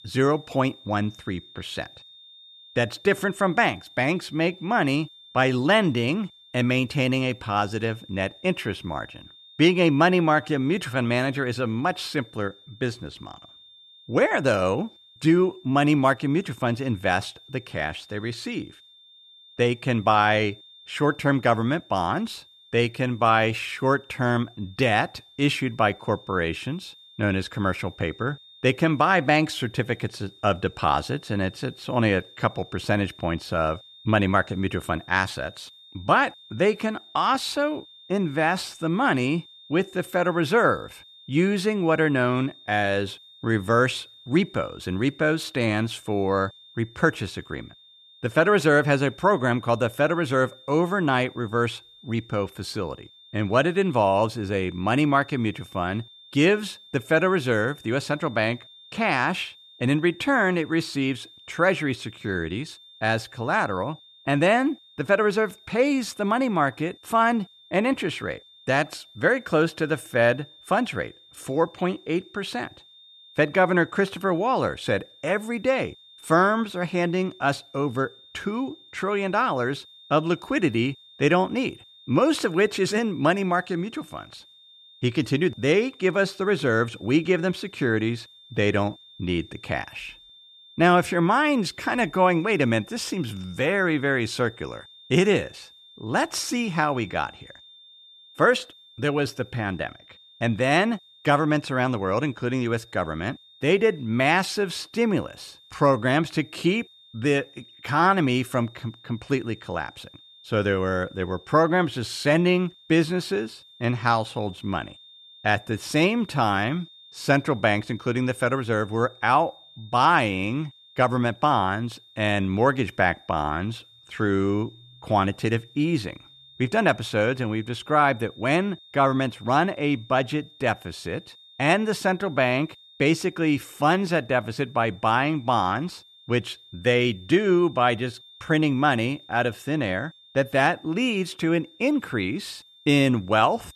0.13%. That's different from banks. Banks make money by lending and maintaining a positive net interest margin. Being a money market mutual fund manager is a much simpler business model. Where, though, do money market mutual funds invest the cash they receive? They can buy short term government bonds. They can buy short term debt issued by corporations, known as commercial paper. They can buy bank certificates of deposits, and it's, it's only a couple percentage points of money market mutual fund assets. But they can also invest the money. With the Federal Reserve using what are known as reverse repos. And repos stands for repurchase agreement. The Federal Reserve has a program called the Federal Reserve Overnight Reverse Repo Facility. And what it involves is a money market mutual fund gives the Federal Reserve, the US Central Bank, cash, and in return, it receives Treasury securities as collateral. And then the Federal Reserve pays the money market fund an interest rate. That's very close to the Fed funds rate, 4.8%. Fed Governor Christopher Waller said, every day, firms are handing us over $2 trillion of liquidity they don't need, most of which is in money market mutual funds. He continued, they give us the reserves, we give them securities, they don't need the cash. Now, if your mind's kind of going, wait a minute, this seems very, very circular, it is. Let's see how we got here. First, there was the pandemic. And then governments around the world, including the U.S. government, they did massive stimulus programs to keep the economy from com- completely collapsing. So there were, there were programs just sending businesses and households money. At the same time, central banks, including the Federal Reserve, were out buying government bonds and mortgage-backed bonds through quantitative easing. We've done episodes and we've described that when governments run a budget deficit and the central bank basically funds that deficit by buying bonds, which they do by just printing money out of thin air, that that leads to an increase in wealth